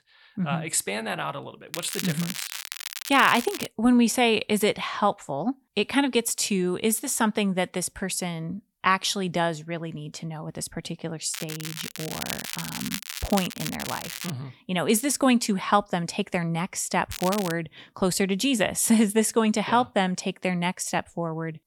Mm-hmm. Uh, expand that out a little bit. What's the difference? Mm-hmm yeah i think when we say is it helpful it kind of gets to is this something that this person actually does really need to know at this particular stage or um, point in their life mm-hmm. you know is this going to help them take their next step forward closer to jesus is this going to yeah. help them take their next step forward